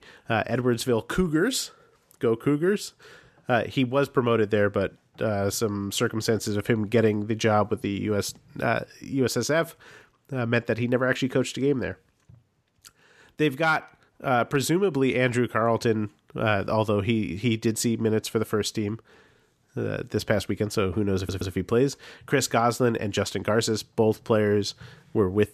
Edwardsville Cougars. Go Cougars! Uh, he was promoted there, but uh, some circumstances of him getting the job with the US uh, USSF uh, meant that he never actually coached a game there. They've got uh, presumably Andrew Carlton, uh, although he he did see minutes for the first team uh, this past weekend, so who knows if he plays. Chris Goslin and Justin Garces, both players were with